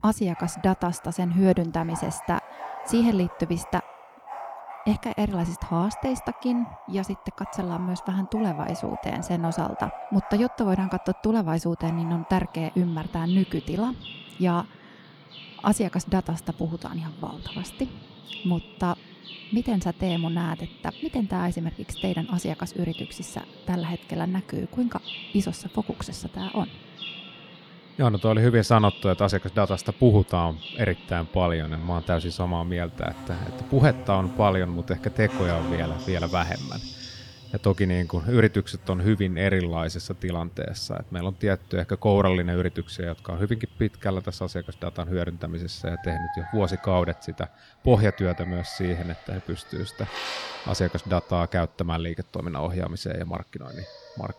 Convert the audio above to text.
asiakasdatasta, sen hyödyntämisestä, siihen liittyvistä ehkä erilaisista haasteistakin ja sitten katsellaan myös vähän tulevaisuuteen sen osalta. Mutta jotta voidaan katsoa tulevaisuuteen, niin on tärkeää ymmärtää nykytila ja asiakasdatasta puhutaan ihan valtavasti, mutta... Miten sä Teemu näet, että miten tämä esimerkiksi teidän asiakasyrityksissä tällä hetkellä näkyy? Kuinka isossa fokuksessa tämä on? Joo, no oli hyvin sanottu, että asiakasdatasta puhutaan erittäin paljon. Ja mä oon täysin samaa mieltä, että, että puhetta on paljon, mutta ehkä tekoja on vielä, vielä vähemmän. Ja toki niin kun yritykset on hyvin erilaisessa tilanteessa. Että meillä on tietty ehkä kourallinen yrityksiä, jotka on hyvinkin pitkällä tässä asiakasdatan hyödyntämisessä ja tehnyt jo vuosikaudet sitä pohjatyötä myös siihen, että he pystyvät sitä asiakasdataa käyttämään liiketoiminnan ohjaamiseen ja markkinoinnin,